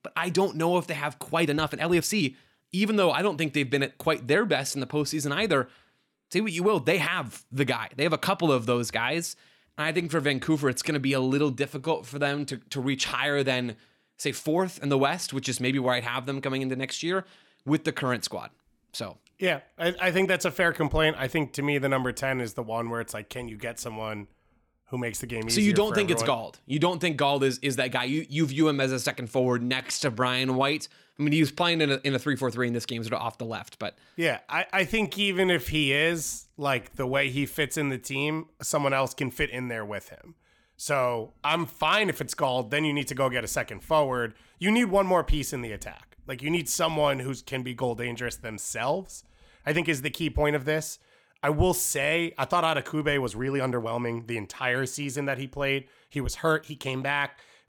but I don't know if they have quite enough. And LFC, even though I don't think they've been at quite their best in the postseason either, say what you will, they have the guy. They have a couple of those guys. And I think for Vancouver, it's going to be a little difficult for them to, to reach higher than, say, fourth in the West, which is maybe where I'd have them coming into next year with the current squad. So. Yeah, I, I think that's a fair complaint. I think to me, the number 10 is the one where it's like, can you get someone who makes the game so easier? So you don't for think everyone? it's Gald? You don't think Gald is is that guy. You you view him as a second forward next to Brian White. I mean, he was playing in a, in a 3 4 3 in this game, sort of off the left, but. Yeah, I, I think even if he is, like the way he fits in the team, someone else can fit in there with him. So I'm fine if it's Gald. Then you need to go get a second forward. You need one more piece in the attack. Like you need someone who can be goal dangerous themselves i think is the key point of this i will say i thought atakube was really underwhelming the entire season that he played he was hurt he came back